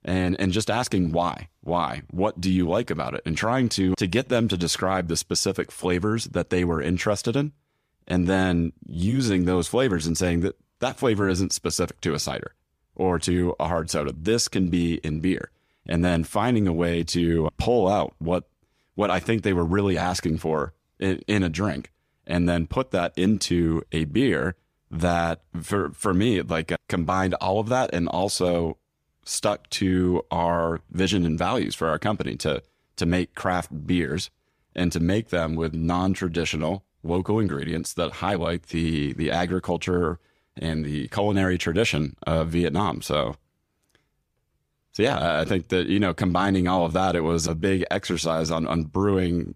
and, and just asking why why what do you like about it and trying to, to get them to describe the specific flavors that they were interested in and then using those flavors and saying that that flavor isn't specific to a cider or to a hard soda. This can be in beer. And then finding a way to pull out what what I think they were really asking for in, in a drink and then put that into a beer that for, for me, like uh, combined all of that and also stuck to our vision and values for our company to to make craft beers and to make them with non traditional local ingredients that highlight the the agriculture and the culinary tradition of Vietnam. So So yeah, I think that you know combining all of that it was a big exercise on on brewing